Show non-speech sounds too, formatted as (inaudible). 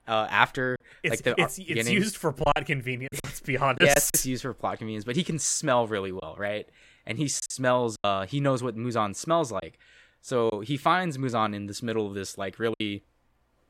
uh, after. It's, like the, It's, ar- it's yin- used for plot convenience, let's be honest. (laughs) yeah, it's just used for plot convenience, but he can smell really well, right? and he smells uh he knows what Muzan smells like so he finds Muzan in this middle of this like really